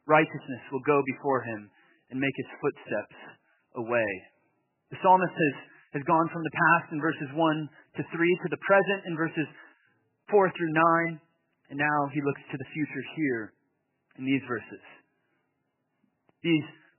Righteousness will go before him and make his footsteps a way. The psalmist has, has gone from the past in verses 1 to 3 to the present in verses 4 through 9, and now he looks to the future here in these verses. These